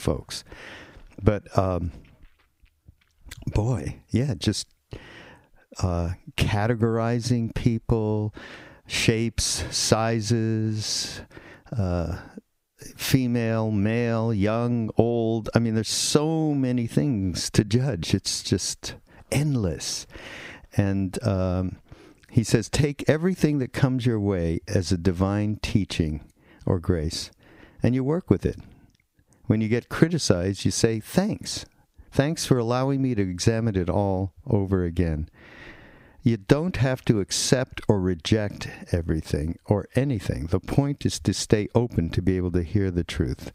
folks. But um, boy, yeah, just uh, categorizing people, shapes, sizes, uh, female, male, young, old. I mean, there's so many things to judge, it's just endless. And um, he says take everything that comes your way as a divine teaching or grace, and you work with it. When you get criticized, you say, Thanks. Thanks for allowing me to examine it all over again. You don't have to accept or reject everything or anything. The point is to stay open to be able to hear the truth.